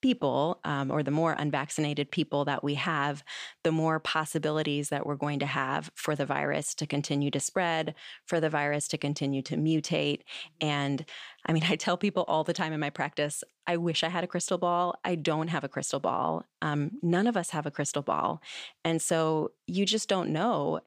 people um, or the more unvaccinated people that we have the more possibilities that we're going to have for the virus to continue to spread for the virus to continue to mutate and i mean i tell people all the time in my practice i wish i had a crystal ball i don't have a crystal ball um, none of us have a crystal ball and so you just don't know